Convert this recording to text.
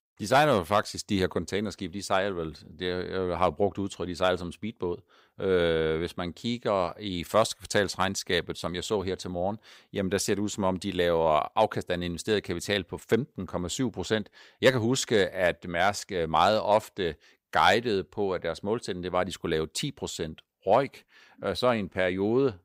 De sejler jo faktisk, de her containerskib, de sejler vel, de, jeg har jo brugt udtryk, de sejler som speedboot. Øh, hvis man kigger i første kvartalsregnskabet, som jeg så her til morgen, jamen der ser det ud som om, de laver afkast af en investeret kapital på 15,7 procent. Jeg kan huske, at Maersk meget ofte guidede på, at deres måltid, det var, at de skulle lave 10 procent. Røg, så i en periode,